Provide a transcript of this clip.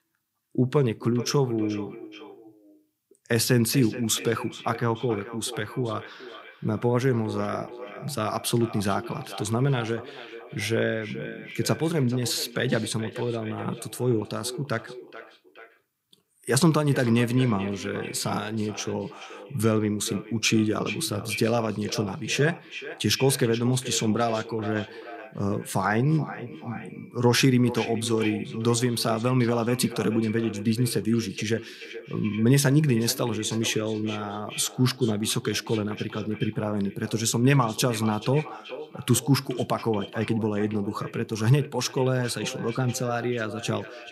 úplne kľúčovú esenciu úspechu, akéhokoľvek úspechu a považujem ho za, za absolútny základ. To znamená, že, že keď sa pozriem dnes späť, aby som odpovedal na tú tvoju otázku, tak ja som to ani tak nevnímal, že sa niečo veľmi musím učiť alebo sa vzdelávať niečo navyše. Tie školské vedomosti som bral ako, že... Fajn, rozšíri mi to obzory, dozviem sa veľmi veľa vecí, ktoré budem vedieť v biznise využiť. Čiže mne sa nikdy nestalo, že som išiel na skúšku na vysokej škole napríklad nepripravený, pretože som nemal čas na to tú skúšku opakovať, aj keď bola jednoduchá. Pretože hneď po škole sa išlo do kancelárie a začal